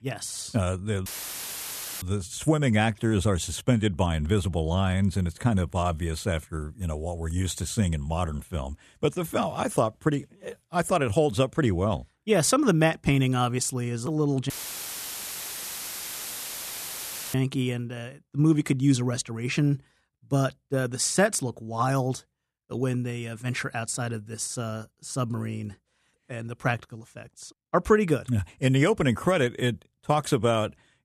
Yes, uh, the, the swimming actors are suspended by invisible lines, and it's kind of obvious after you know what we're used to seeing in modern film. But the film, I thought pretty, I thought it holds up pretty well. Yeah, some of the matte painting obviously is a little janky, and uh, the movie could use a restoration. But uh, the sets look wild when they uh, venture outside of this uh, submarine, and the practical effects are pretty good. In the opening credit, it talks about